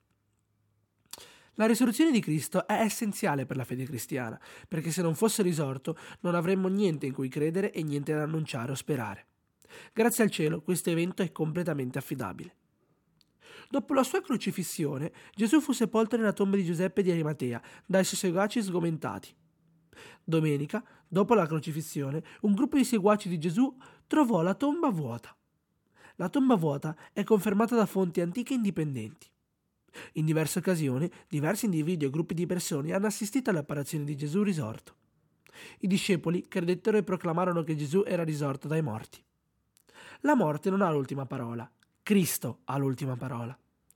La risurrezione di Cristo è essenziale per la fede cristiana, perché se non fosse risorto non avremmo niente in cui credere e niente da annunciare o sperare. Grazie al cielo, questo evento è completamente affidabile. Dopo la sua crocifissione, Gesù fu sepolto nella tomba di Giuseppe di Arimatea, dai suoi seguaci sgomentati. Domenica, dopo la crocifissione, un gruppo di seguaci di Gesù trovò la tomba vuota. La tomba vuota è confermata da fonti antiche indipendenti. In diverse occasioni, diversi individui e gruppi di persone hanno assistito all'apparizione di Gesù risorto. I discepoli, credettero e proclamarono che Gesù era risorto dai morti. La morte non ha l'ultima parola, Cristo ha l'ultima parola.